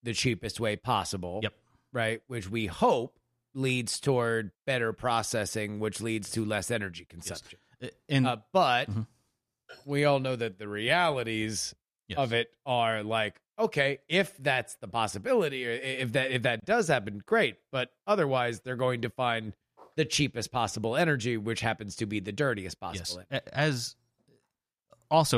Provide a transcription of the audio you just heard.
the cheapest way possible. Yep. Right, which we hope. Leads toward better processing, which leads to less energy consumption. Uh, But mm -hmm. we all know that the realities of it are like: okay, if that's the possibility, if that if that does happen, great. But otherwise, they're going to find the cheapest possible energy, which happens to be the dirtiest possible. As also,